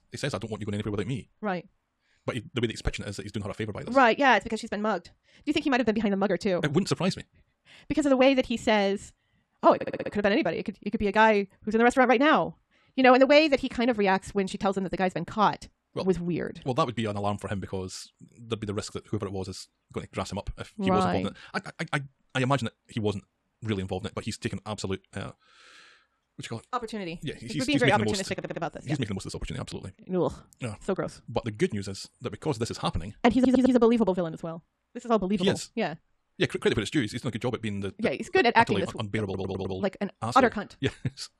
He says, I don't want you going anywhere without me. Right. But he, the way that he's pitching it is that he's doing her a favor by this, right? Yeah, it's because she's been mugged. Do you think he might have been behind the mugger too? It wouldn't surprise me because of the way that he says, "Oh, it could have been anybody. It could, it could be a guy who's in the restaurant right now," you know. And the way that he kind of reacts when she tells him that the guy's been caught well, was weird. Well, that would be an alarm for him because there'd be the risk that whoever it was is. Going to grass him up if he right. was involved in it. I I, I, I imagine that he wasn't really involved in it, but he's taken absolute, uh, what do you call it? Opportunity. Yeah, he's, like, he's we're being he's very opportunistic most, about this. Yeah. He's making the most of this opportunity, absolutely. Newell. Yeah. So gross. But the good news is that because this is happening. And he's a believable villain as well. This is all believable. He is. Yeah. Yeah, cr- credit where it's due. He's, he's done a good job at being the. the yeah, he's good at acting this un- unbearable, Like an asshole. utter cunt. Yes.